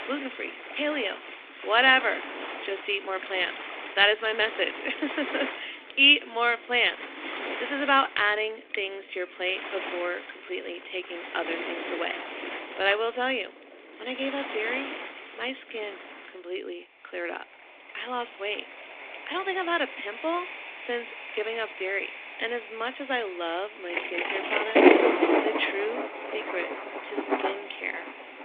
gluten free, paleo, whatever. Just eat more plants. That is my message. eat more plants. This is about adding things to your plate before completely taking other things away. But I will tell you when I gave up dairy, my skin. Completely cleared up. I lost weight. I don't think I've had a pimple since giving up dairy. And as much as I love my skincare products, the true secret to skincare,